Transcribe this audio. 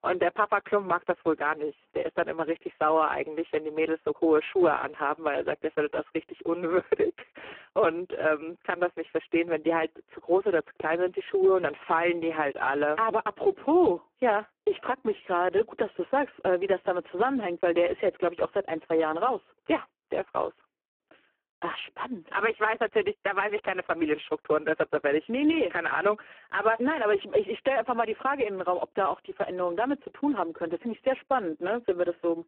Und der Papa Klump mag das wohl gar nicht. Der ist dann immer richtig sauer eigentlich, wenn die Mädels so hohe Schuhe anhaben, weil er sagt, er findet das richtig unwürdig. Und ähm, kann das nicht verstehen, wenn die halt zu groß oder zu klein sind, die Schuhe, und dann fallen die halt alle. Aber apropos, ja. ich frag mich gerade, gut, dass du es sagst, wie das damit zusammenhängt, weil der ist ja jetzt, glaube ich, auch seit ein, zwei Jahren raus. Ja, der ist raus. Ach, spannend. Aber ich weiß natürlich, da weiß ich keine Familienstrukturen, deshalb da werde ich. Nee, nee. Keine Ahnung. Aber. Nein, aber ich, ich, ich stelle einfach mal die Frage in den Raum, ob da auch die Veränderung damit zu tun haben könnte. Finde ich sehr spannend, ne? Wenn wir das so.